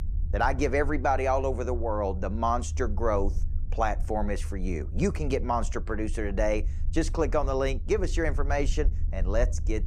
that I give everybody all over the world the Monster Growth platform is for you. You can get Monster Producer today. Just click on the link, give us your information and let's get